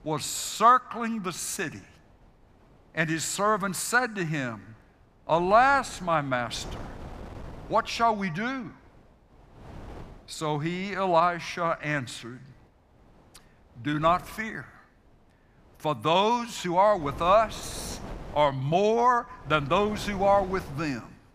was circling the city. And his servant said to him, Alas, my master, what shall we do? So he, Elisha, answered, Do not fear. For those who are with us are more than those who are with them.